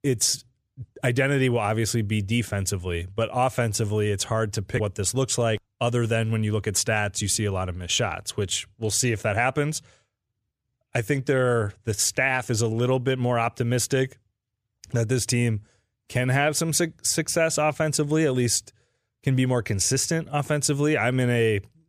it's identity will obviously be defensively but offensively it's hard to pick what this looks like other than when you look at stats you see a lot of missed shots which we'll see if that happens i think are, the staff is a little bit more optimistic that this team can have some su- success offensively at least can be more consistent offensively i'm in a